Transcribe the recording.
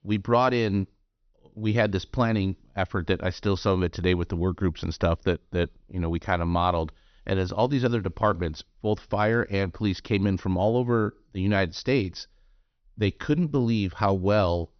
we brought in, we had this planning effort that I still some of it today with the work groups and stuff that, that you know, we kind of modeled. And as all these other departments, both fire and police, came in from all over the United States, they couldn't believe how well.